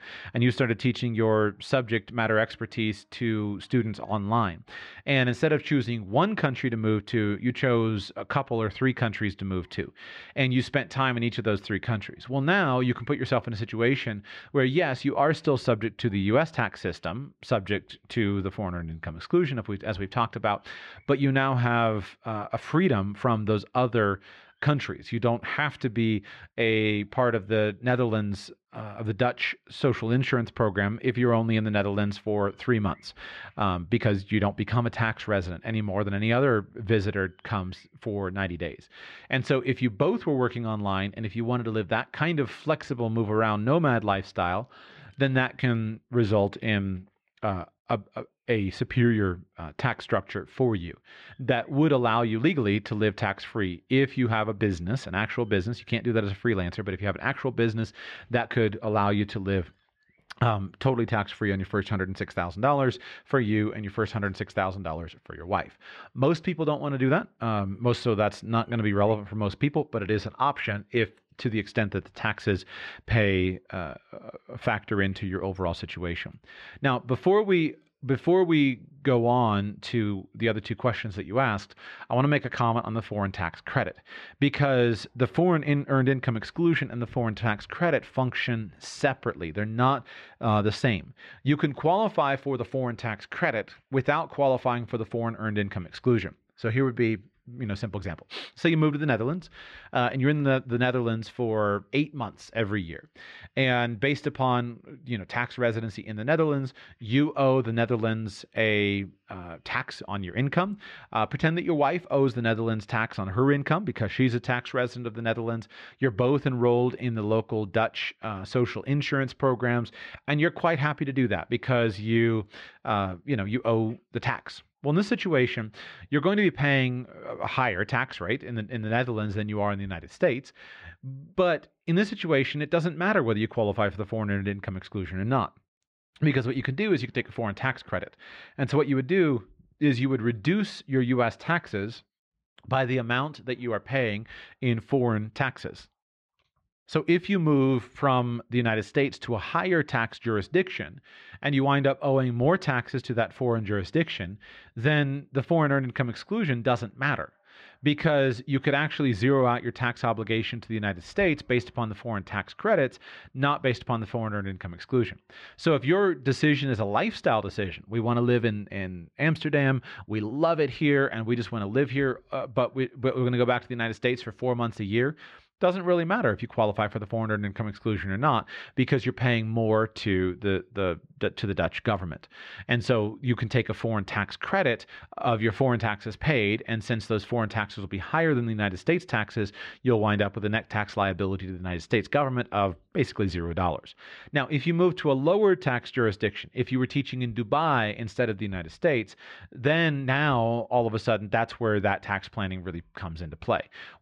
and you started teaching your subject matter expertise to students online. And instead of choosing one country to move to, you chose a couple or three countries to move to and you spent time in each of those three countries well now you can put yourself in a situation where yes you are still subject to the us tax system subject to the foreign income exclusion if we've, as we've talked about but you now have uh, a freedom from those other countries you don't have to be a part of the netherlands uh, of the dutch social insurance program if you're only in the netherlands for three months um, because you don't become a tax resident any more than any other visitor comes for 90 days and so if you both were working online and if you wanted to live that kind of flexible move around nomad lifestyle then that can result in uh a, a superior uh, tax structure for you that would allow you legally to live tax free. If you have a business, an actual business, you can't do that as a freelancer, but if you have an actual business that could allow you to live. Um totally tax free on your first hundred and six thousand dollars for you and your first hundred and six thousand dollars for your wife. Most people don't want to do that. Um, most so that's not going to be relevant for most people, but it is an option if to the extent that the taxes pay uh, factor into your overall situation. Now before we before we go on to the other two questions that you asked, I want to make a comment on the foreign tax credit because the foreign in earned income exclusion and the foreign tax credit function separately. They're not uh, the same. You can qualify for the foreign tax credit without qualifying for the foreign earned income exclusion. So here would be. You know, simple example. So you move to the Netherlands uh, and you're in the the Netherlands for eight months every year. And based upon, you know, tax residency in the Netherlands, you owe the Netherlands a uh, tax on your income. Uh, Pretend that your wife owes the Netherlands tax on her income because she's a tax resident of the Netherlands. You're both enrolled in the local Dutch uh, social insurance programs. And you're quite happy to do that because you, uh, you know, you owe the tax. Well, in this situation, you're going to be paying a higher tax rate in the, in the Netherlands than you are in the United States. But in this situation, it doesn't matter whether you qualify for the foreign income exclusion or not. Because what you can do is you can take a foreign tax credit. And so, what you would do is you would reduce your US taxes by the amount that you are paying in foreign taxes. So if you move from the United States to a higher tax jurisdiction and you wind up owing more taxes to that foreign jurisdiction, then the foreign earned income exclusion doesn't matter. Because you could actually zero out your tax obligation to the United States based upon the foreign tax credits, not based upon the foreign earned income exclusion. So, if your decision is a lifestyle decision, we want to live in, in Amsterdam, we love it here, and we just want to live here, uh, but, we, but we're going to go back to the United States for four months a year, doesn't really matter if you qualify for the foreign earned income exclusion or not because you're paying more to the, the, the, to the Dutch government. And so, you can take a foreign tax credit of your foreign taxes paid, and since those foreign Taxes will be higher than the United States taxes, you'll wind up with a net tax liability to the United States government of basically zero dollars. Now, if you move to a lower tax jurisdiction, if you were teaching in Dubai instead of the United States, then now all of a sudden that's where that tax planning really comes into play,